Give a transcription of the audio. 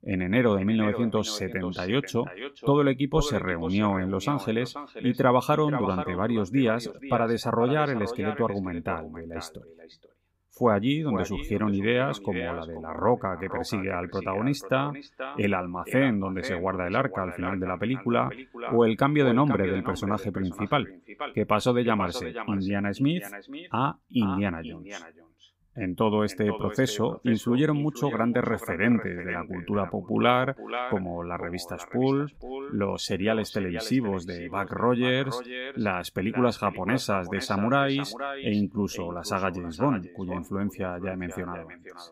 en enero de 1978, todo el equipo se reunió en Los Ángeles y trabajaron durante varios días para desarrollar el esqueleto argumental de la historia. Fue allí donde surgieron ideas como la de la roca que persigue al protagonista, el almacén donde se guarda el arca al final de la película o el cambio de nombre del personaje principal, que pasó de llamarse Indiana Smith a Indiana Jones. En todo este proceso influyeron mucho grandes referentes de la cultura popular, como las revistas Pulp, los seriales televisivos de Buck Rogers, las películas japonesas de Samurais e incluso la saga James Bond, cuya influencia ya he mencionado antes.